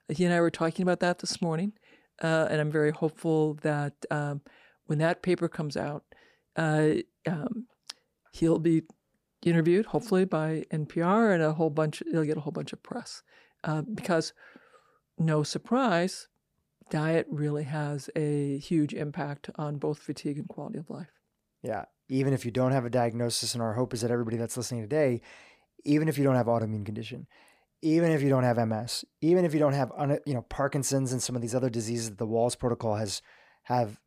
He and I were talking about that this morning, uh, and I'm very hopeful that um, when that paper comes out, uh, um, he'll be interviewed hopefully by NPR and a whole bunch, he'll get a whole bunch of press uh, because, no surprise, diet really has a huge impact on both fatigue and quality of life. Yeah, even if you don't have a diagnosis and our hope is that everybody that's listening today, even if you don't have autoimmune condition, even if you don't have MS, even if you don't have you know, parkinsons and some of these other diseases that the walls protocol has have